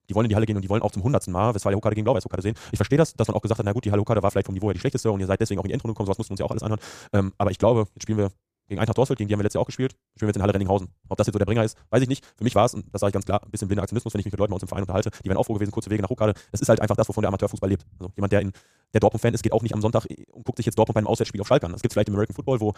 Die wollen in die Halle gehen und die wollen auch zum hundertsten Mal westfalia Huckade gegen Blau-Weiß-Huckade sehen. Ich verstehe das, dass man auch gesagt hat, naja, gut, die Halle Huckade war vielleicht vom Niveau her die schlechteste und ihr seid deswegen auch in die Endrunde gekommen. Sowas mussten wir uns ja auch alles anhören. Ähm, aber ich glaube, jetzt spielen wir gegen Eintracht Dorsfeld, gegen die haben wir letztes Jahr auch gespielt. Jetzt spielen wir jetzt in Halle Renninghausen. Ob das jetzt so der Bringer ist? Weiß ich nicht. Für mich war es, und das sage ich ganz klar, ein bisschen blinder Aktionismus. Wenn ich mich mit Leuten bei uns im Verein unterhalte, die wären auch froh gewesen, kurze Wege nach Ruckkade. Das ist halt einfach das, wovon der Amateurfußball lebt. Also jemand, der in, der Dorpum-Fan ist, geht auch nicht am Sonntag und guckt sich jetzt Dortmund bei einem Auswärtsspiel auf Schalk an. Das gibt es vielleicht im American Football, wo,